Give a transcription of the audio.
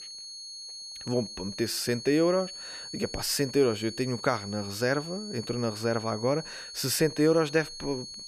Vão para meter 60 euros. diga é pá, 60 euros. Eu tenho um carro na reserva, entro na reserva agora. 60 euros deve,